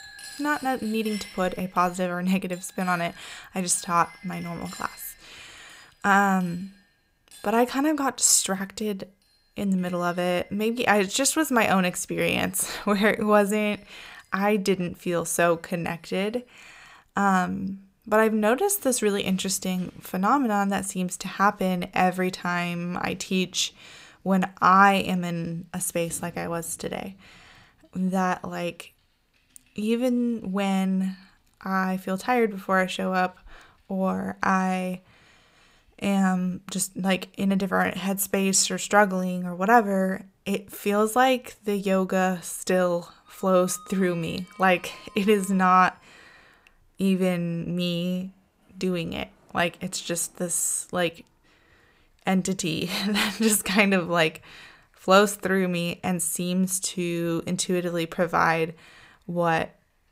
Not, not needing to put a positive or a negative spin on it. I just taught my normal class. Um, but I kind of got distracted in the middle of it. Maybe I it just was my own experience where it wasn't, I didn't feel so connected. Um, but I've noticed this really interesting phenomenon that seems to happen every time I teach when I am in a space like I was today. That, like, even when I feel tired before I show up, or I am just like in a different headspace or struggling or whatever, it feels like the yoga still flows through me. Like, it is not even me doing it like it's just this like entity that just kind of like flows through me and seems to intuitively provide what